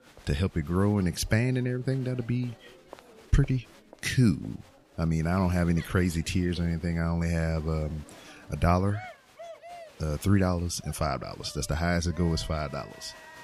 to help it grow and expand and everything, that'll be pretty cool. I mean, I don't have any crazy tiers or anything. I only have um, a dollar, uh, three dollars, and five dollars. That's the highest it goes. Five dollars.